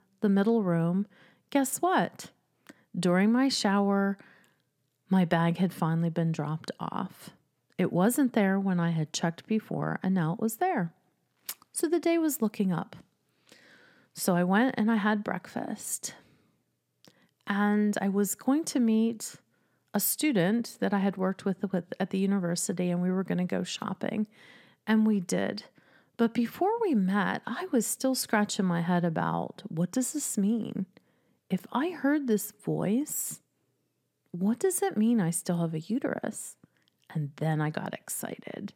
the middle room, guess what? During my shower, my bag had finally been dropped off. It wasn't there when I had checked before and now it was there. So the day was looking up. So I went and I had breakfast. And I was going to meet a student that I had worked with at the university and we were going to go shopping. And we did. But before we met, I was still scratching my head about what does this mean? If I heard this voice, what does it mean I still have a uterus? And then I got excited.